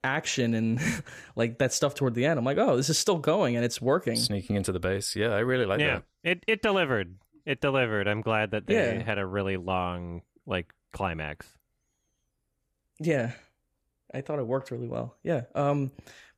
Action and like that stuff toward the end. I'm like, oh, this is still going and it's working. Sneaking into the base. Yeah, I really like yeah, that. Yeah, it it delivered. It delivered. I'm glad that they yeah. had a really long like climax. Yeah, I thought it worked really well. Yeah, um,